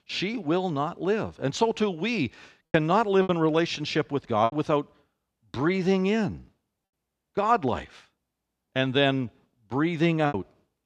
she will not live. And so too, we cannot live in relationship with God without breathing in God life and then breathing out